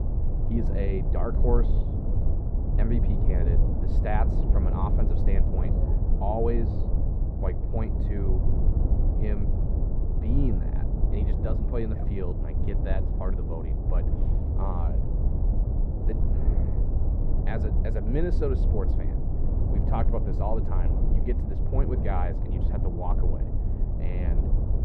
He's a dark horse MVP candidate. The stats, from an offensive standpoint, always like point to him being that, and he just doesn't play in the yeah. field. And I get that it's part of the voting, but uh, that as a as a Minnesota sports fan, we've talked about this all the time. Of you get to this point with guys, and you just have to walk away, and.